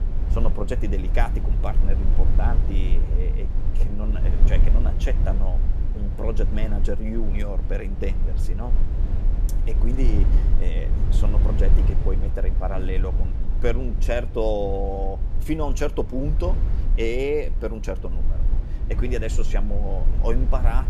sono progetti delicati con partner importanti e, e che, non, cioè, che non accettano un project manager junior per intendersi, no? E quindi eh, sono progetti che puoi mettere in parallelo con, per un certo, fino a un certo punto e per un certo numero. E quindi adesso siamo, ho